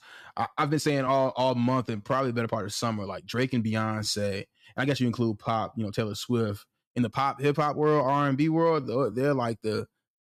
I- I've been saying all all month and probably the better part of summer like Drake and Beyonce, and I guess you include pop you know Taylor Swift in the pop hip hop world R and B world. They're like the